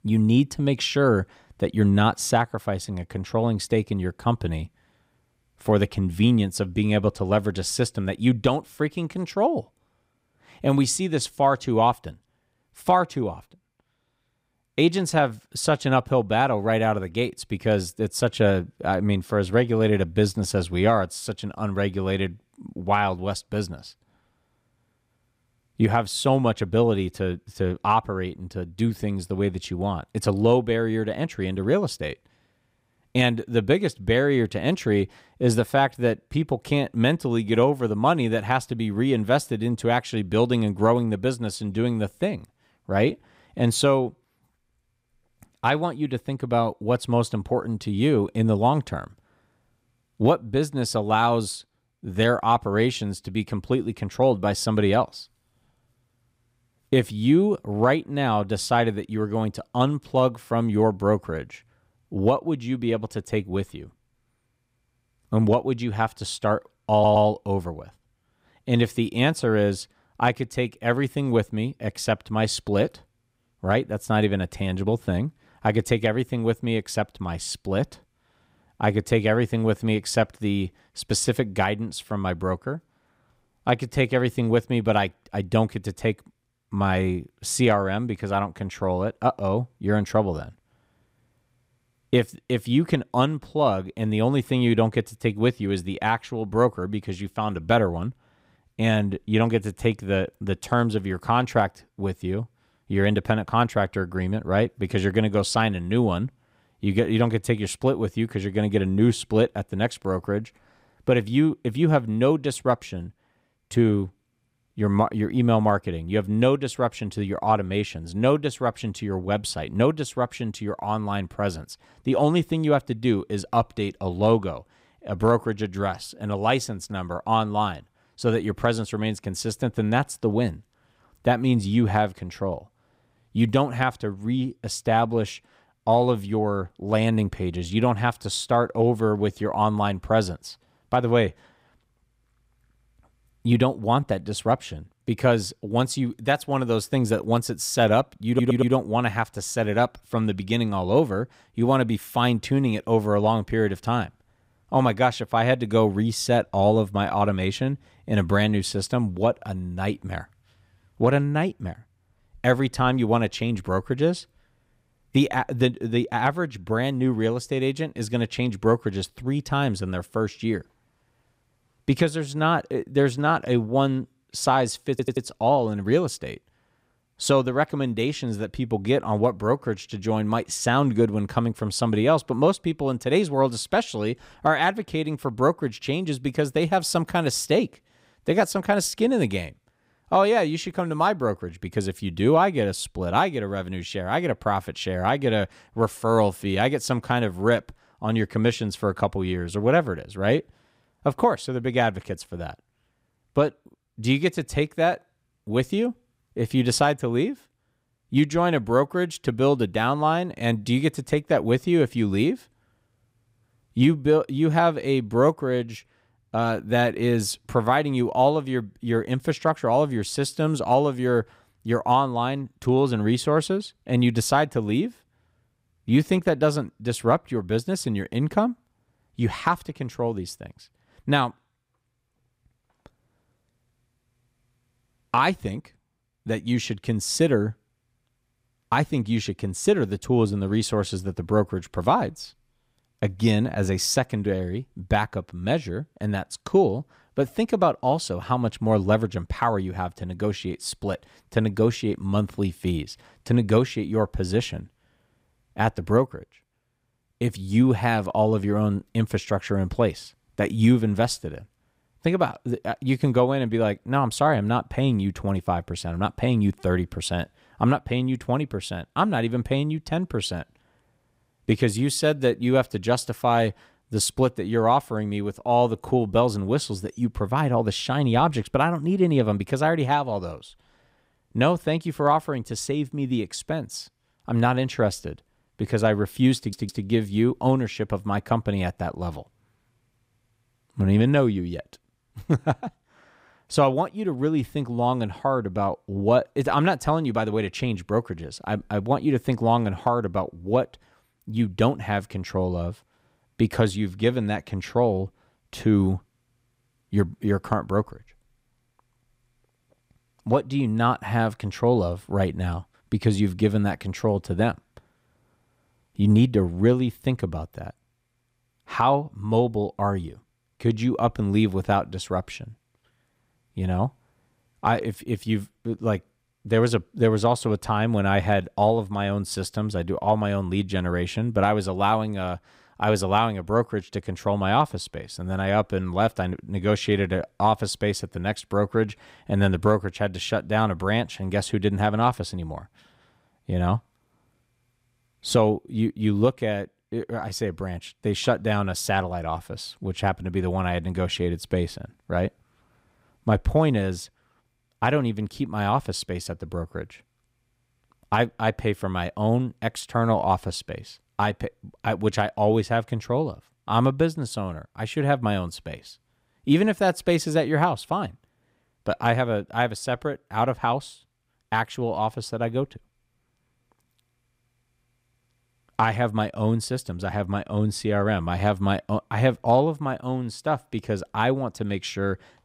you need to make sure that you're not sacrificing a controlling stake in your company for the convenience of being able to leverage a system that you don't freaking control and we see this far too often far too often agents have such an uphill battle right out of the gates because it's such a i mean for as regulated a business as we are it's such an unregulated wild west business you have so much ability to to operate and to do things the way that you want it's a low barrier to entry into real estate and the biggest barrier to entry is the fact that people can't mentally get over the money that has to be reinvested into actually building and growing the business and doing the thing, right? And so I want you to think about what's most important to you in the long term. What business allows their operations to be completely controlled by somebody else? If you right now decided that you were going to unplug from your brokerage, what would you be able to take with you? And what would you have to start all over with? And if the answer is, I could take everything with me except my split, right? That's not even a tangible thing. I could take everything with me except my split. I could take everything with me except the specific guidance from my broker. I could take everything with me, but I, I don't get to take my CRM because I don't control it. Uh oh, you're in trouble then. If, if you can unplug and the only thing you don't get to take with you is the actual broker because you found a better one and you don't get to take the the terms of your contract with you your independent contractor agreement right because you're going to go sign a new one you get you don't get to take your split with you because you're going to get a new split at the next brokerage but if you if you have no disruption to your your email marketing. You have no disruption to your automations, no disruption to your website, no disruption to your online presence. The only thing you have to do is update a logo, a brokerage address, and a license number online, so that your presence remains consistent. Then that's the win. That means you have control. You don't have to reestablish all of your landing pages. You don't have to start over with your online presence. By the way. You don't want that disruption because once you, that's one of those things that once it's set up, you don't want to have to set it up from the beginning all over. You want to be fine tuning it over a long period of time. Oh my gosh, if I had to go reset all of my automation in a brand new system, what a nightmare! What a nightmare. Every time you want to change brokerages, the, the, the average brand new real estate agent is going to change brokerages three times in their first year because there's not there's not a one size fits all in real estate. So the recommendations that people get on what brokerage to join might sound good when coming from somebody else, but most people in today's world especially are advocating for brokerage changes because they have some kind of stake. They got some kind of skin in the game. Oh yeah, you should come to my brokerage because if you do, I get a split. I get a revenue share. I get a profit share. I get a referral fee. I get some kind of rip on your commissions for a couple of years or whatever it is, right? Of course, so they're big advocates for that. But do you get to take that with you if you decide to leave? You join a brokerage to build a downline, and do you get to take that with you if you leave? You, bu- you have a brokerage uh, that is providing you all of your, your infrastructure, all of your systems, all of your, your online tools and resources, and you decide to leave? You think that doesn't disrupt your business and your income? You have to control these things. Now, I think that you should consider I think you should consider the tools and the resources that the brokerage provides again as a secondary backup measure and that's cool, but think about also how much more leverage and power you have to negotiate split, to negotiate monthly fees, to negotiate your position at the brokerage if you have all of your own infrastructure in place that you've invested in. Think about it. you can go in and be like, "No, I'm sorry, I'm not paying you 25%. I'm not paying you 30%. I'm not paying you 20%. I'm not even paying you 10% because you said that you have to justify the split that you're offering me with all the cool bells and whistles that you provide, all the shiny objects, but I don't need any of them because I already have all those. No, thank you for offering to save me the expense. I'm not interested because I refuse to give you ownership of my company at that level. I don't even know you yet. so I want you to really think long and hard about what I'm not telling you by the way, to change brokerages. I, I want you to think long and hard about what you don't have control of because you've given that control to your, your current brokerage. What do you not have control of right now, because you've given that control to them? You need to really think about that. How mobile are you? could you up and leave without disruption you know i if, if you've like there was a there was also a time when i had all of my own systems i do all my own lead generation but i was allowing a i was allowing a brokerage to control my office space and then i up and left i negotiated an office space at the next brokerage and then the brokerage had to shut down a branch and guess who didn't have an office anymore you know so you you look at i say a branch they shut down a satellite office which happened to be the one i had negotiated space in right my point is i don't even keep my office space at the brokerage i i pay for my own external office space i pay I, which i always have control of i'm a business owner i should have my own space even if that space is at your house fine but i have a i have a separate out of house actual office that i go to I have my own systems. I have my own CRM. I have my own, I have all of my own stuff because I want to make sure